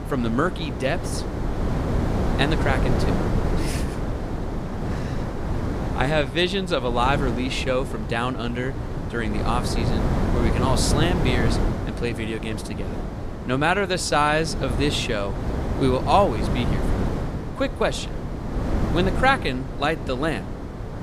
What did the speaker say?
from the murky depths and the kraken too. i have visions of a live release show from down under during the off season where we can all slam beers and play video games together no matter the size of this show we will always be here for you quick question when the kraken light the lamp